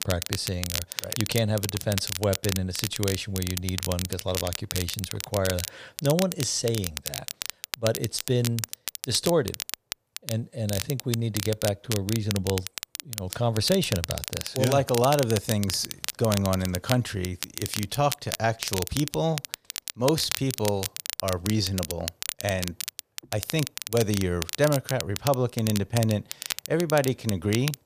practicing, or right. you can't have a defensive weapon in a situation where you need one because a lot of occupations require that. No one is saying that. But it's been distorted. And, and I think we need to get back to a reasonable you know, conversation about this. Well, yeah. like a lot of the things going on in the country, if you talk to actual people, most people are reasonable. And I think whether you're Democrat, Republican, independent, everybody can agree